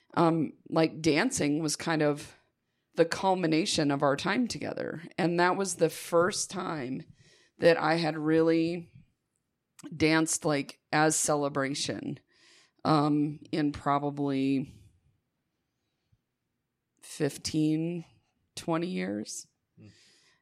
um, like dancing was kind of the culmination of our time together and that was the first time that i had really danced like as celebration um, in probably 15, 20 years. Mm.